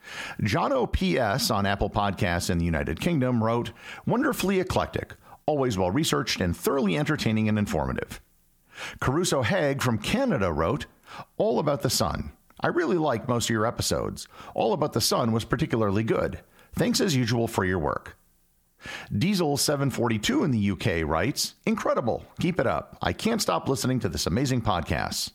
John O. P. S on Apple Podcasts in the United Kingdom wrote, Wonderfully eclectic, always well researched and thoroughly entertaining and informative. Caruso Haig from Canada wrote, All about the sun. I really like most of your episodes. All about the sun was particularly good. Thanks as usual for your work. Diesel 742 in the UK writes. Incredible. Keep it up. I can't stop listening to this amazing podcast.